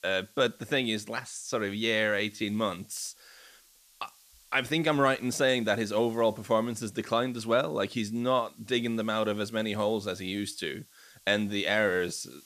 Uh, but the thing is, last sort of year, eighteen months. I think I'm right in saying that his overall performance has declined as well. Like he's not digging them out of as many holes as he used to, and the errors